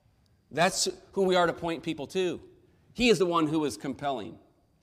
That's who we are to point people to. He is the one who is compelling,